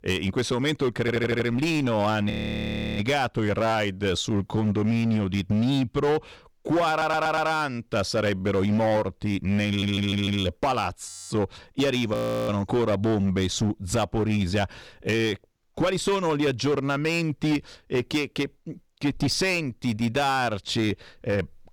Eh, in questo momento il Cremlino ha negato il raid sul condominio di Dnipro, 40 sarebbero i morti nel palazzo e arrivano ancora bombe su Zaporizia. Eh, quali sono gli aggiornamenti che, che, che ti senti di darci eh,